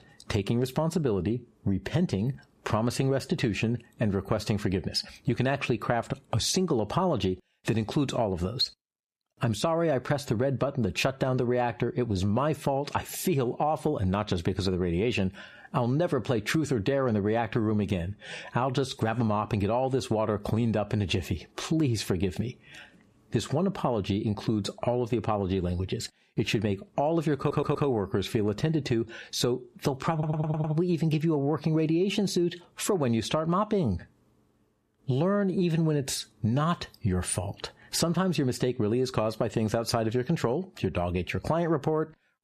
taking responsibility, repenting, promising restitution, and requesting forgiveness. You can actually craft a single apology that includes all of those. I'm sorry I pressed the red button that shut down the reactor. It was my fault. I feel awful and not just because of the radiation. I'll never play truth or dare in the reactor room again. I'll just grab a mop and get all this water cleaned up in a jiffy. Please forgive me. This one apology includes all of the apology languages. It should make all of your coworkers feel attended to, so they'll probably even give you a working radiation suit for when you start mopping. Learn even when it's not your fault. Sometimes your mistake really is caused by things outside of your control. Your dog ate your client report.